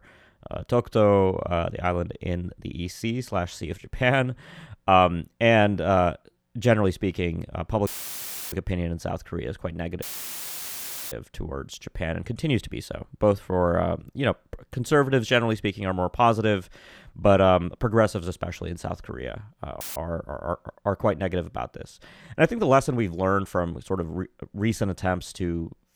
uh Tokto uh, the island in the East Sea/Sea of Japan um, and uh generally speaking uh, public opinion in south korea is quite negative towards japan and continues to be so both for um, you know conservatives generally speaking are more positive but um, progressives especially in south korea uh, are, are are quite negative about this and i think the lesson we've learned from sort of re- recent attempts to